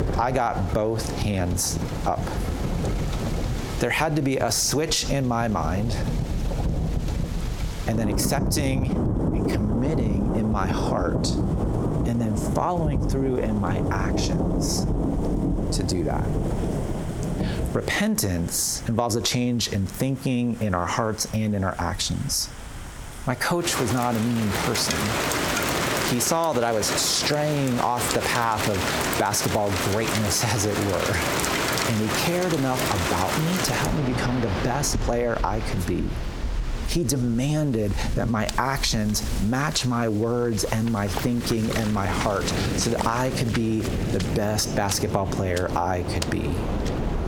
I got both hands up. There had to be a switch in my mind, and then accepting and committing in my heart, and then following through in my actions to do that. Repentance involves a change in thinking in our hearts and in our actions. My coach was not a mean person, he saw that I was straying off the path of basketball greatness, as it were. And he cared enough about me to help me become the best player I could be. He demanded that my actions match my words and my thinking and my heart so that I could be the best basketball player I could be.